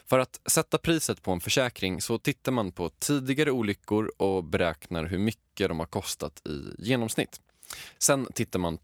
För att sätta priset på en försäkring så tittar man på tidigare olyckor och beräknar hur mycket de har kostat i genomsnitt. Sen tittar man